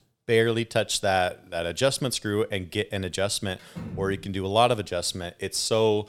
barely touch that, that adjustment screw and get an adjustment, or you can do a lot of adjustment. It's so,